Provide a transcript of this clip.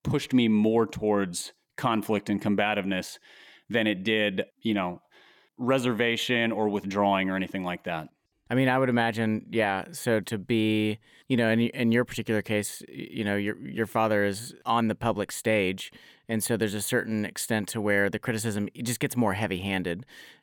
pushed me more towards conflict and combativeness than it did, you know, reservation or withdrawing or anything like that i mean i would imagine yeah so to be you know in, in your particular case you know your, your father is on the public stage and so there's a certain extent to where the criticism it just gets more heavy handed